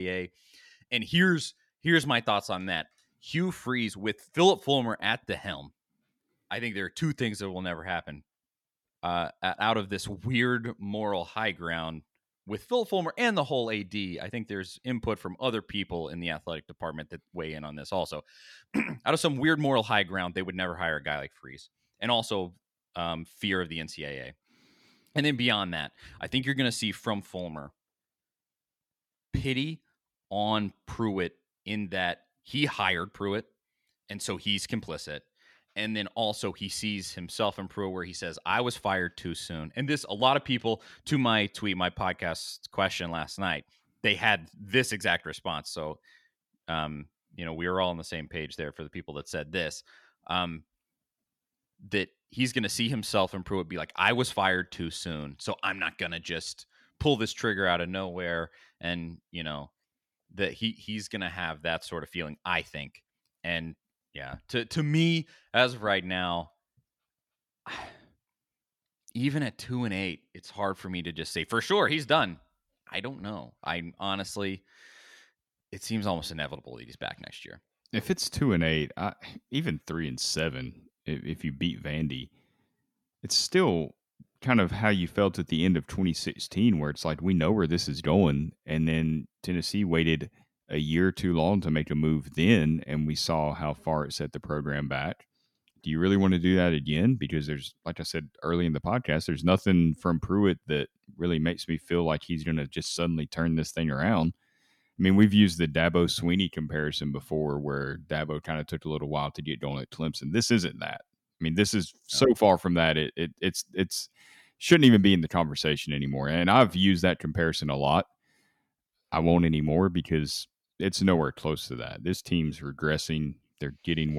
And here's here's my thoughts on that. Hugh Freeze with Philip Fulmer at the helm. I think there are two things that will never happen. Uh out of this weird moral high ground with Phil Fulmer and the whole AD, I think there's input from other people in the athletic department that weigh in on this also. Out of some weird moral high ground, they would never hire a guy like Freeze and also um, fear of the NCAA. And then beyond that, I think you're going to see from Fulmer pity on Pruitt in that he hired Pruitt, and so he's complicit. And then also he sees himself improve where he says, I was fired too soon. And this, a lot of people, to my tweet, my podcast question last night, they had this exact response. So, um, you know, we were all on the same page there for the people that said this. Um, that he's gonna see himself improve it be like, I was fired too soon. So I'm not gonna just pull this trigger out of nowhere and you know, that he he's gonna have that sort of feeling, I think. And yeah to, to me as of right now even at two and eight it's hard for me to just say for sure he's done i don't know i honestly it seems almost inevitable that he's back next year if it's two and eight I, even three and seven if, if you beat vandy it's still kind of how you felt at the end of 2016 where it's like we know where this is going and then tennessee waited a year too long to make a move then, and we saw how far it set the program back. Do you really want to do that again? Because there's, like I said early in the podcast, there's nothing from Pruitt that really makes me feel like he's going to just suddenly turn this thing around. I mean, we've used the Dabo Sweeney comparison before, where Dabo kind of took a little while to get going at Clemson. This isn't that. I mean, this is so far from that. It, it it's it's shouldn't even be in the conversation anymore. And I've used that comparison a lot. I won't anymore because it's nowhere close to that. This team's regressing. They're getting